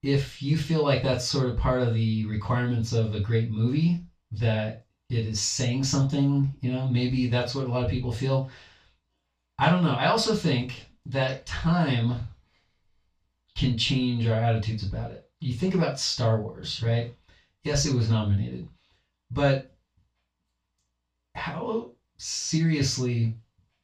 if you feel like that's sort of part of the requirements of a great movie that it is saying something you know maybe that's what a lot of people feel i don't know i also think that time can change our attitudes about it you think about Star Wars, right? Yes, it was nominated. But how seriously